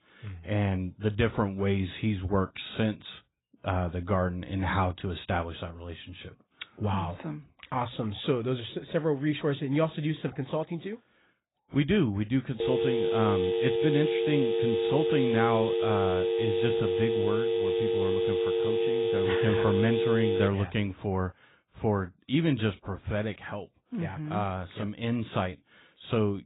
and the different ways he's worked since uh, the garden and how to establish that relationship. Wow. Awesome. Awesome. So, those are s- several resources. And you also do some consulting too. We do. We do consulting. Um, it's been interesting. Consulting now uh, is just a big word where people are looking for coaching. They're looking for mentoring. They're yeah. looking for for even just prophetic help. Yeah. Mm-hmm. Uh, some yep. insight. So